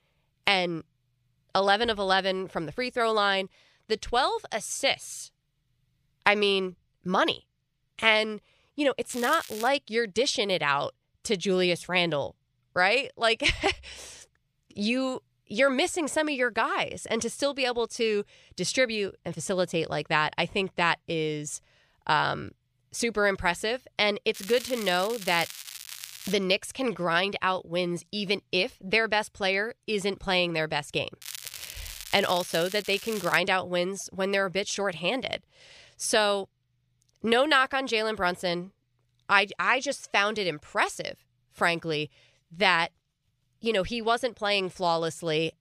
and 11 of 11 from the free throw line. The twelve assists, I mean, money, and you know it's not like you're dishing it out to Julius Randle, right? Like you, you're missing some of your guys, and to still be able to distribute and facilitate like that, I think that is um, super impressive. And it's good to know that the Knicks can grind out wins even if their best player isn't playing their best game and also that they can grind out wins when they're a bit short-handed. So, no knock on Jalen Brunson. I I just found it impressive, frankly, that you know, he wasn't playing flawlessly